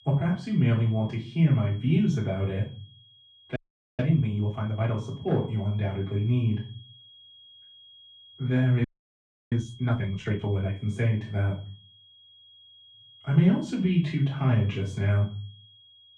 or perhaps you merely want to hear my views about it, that in me you will find the vital support you undoubtedly need. There is nothing straightforward I can say to that. I may also be too tired just now.